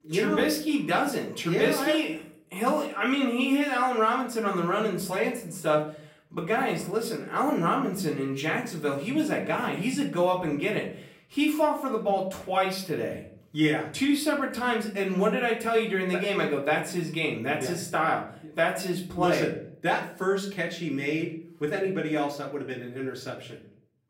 You Trubisky know, doesn't. Trubisky. Yeah, he I mean he hit Allen Robinson on the run and slants and stuff. But guys, listen, Allen Robinson in Jacksonville, he was that guy. He's a go up and get it. He fought for the ball twice today. Yeah. Two separate times and what did I tell you during the that, game? I go that's his game. That's yeah. his style. Yeah. That's his play. Listen, that first catch he made with anybody else that would have been an interception.